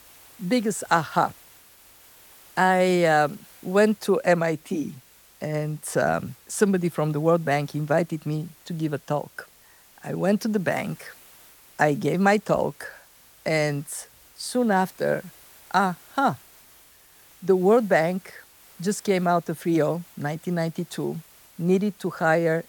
Biggest aha. I um, went to MIT and um, somebody from the World Bank invited me to give a talk. I went to the bank, I gave my talk, and soon after, aha, the World Bank just came out of Rio, 1992, needed to hire